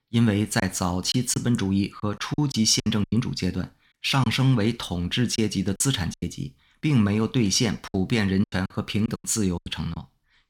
因为在早期资本主义和初级宪政民主阶段。上升为统治阶级的资产阶级，并没有兑现普遍人权和平等自由的承诺